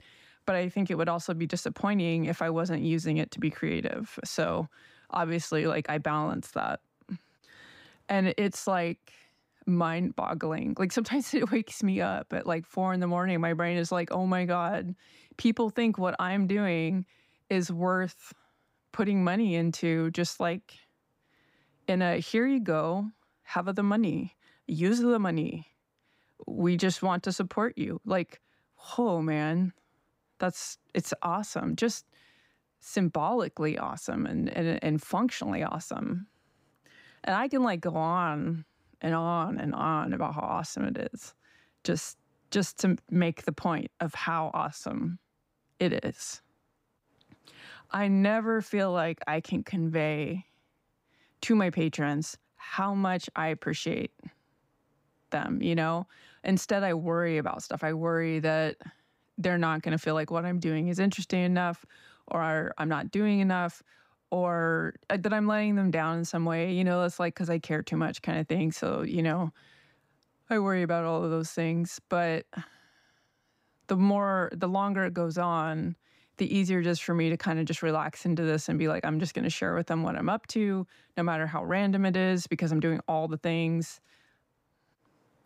but i think it would also be disappointing if i wasn't using it to be creative so obviously like i balance that and it's like mind boggling like sometimes it wakes me up at like four in the morning my brain is like oh my god people think what i'm doing is worth Putting money into just like in a here you go have the money, use the money, we just want to support you like oh man that's it's awesome, just symbolically awesome and, and, and functionally awesome and I can like go on and on and on about how awesome it is just just to make the point of how awesome it is. I never feel like I can convey to my patrons how much I appreciate them, you know? Instead, I worry about stuff. I worry that they're not gonna feel like what I'm doing is interesting enough or I'm not doing enough or that I'm letting them down in some way, you know? That's like, cause I care too much kind of thing. So, you know, I worry about all of those things. But the more, the longer it goes on, the easier it is for me to kind of just relax into this and be like, I'm just going to share with them what I'm up to, no matter how random it is, because I'm doing all the things.